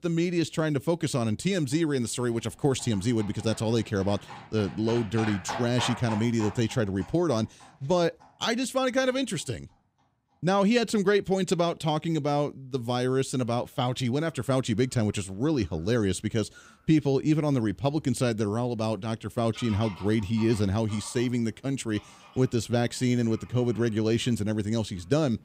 the media is trying to focus on. And TMZ ran the story, which of course TMZ would because that's all they care about the low, dirty, trashy kind of media that they try to report on. But I just found it kind of interesting now he had some great points about talking about the virus and about fauci he went after fauci big time which is really hilarious because people even on the republican side that are all about dr fauci and how great he is and how he's saving the country with this vaccine and with the covid regulations and everything else he's done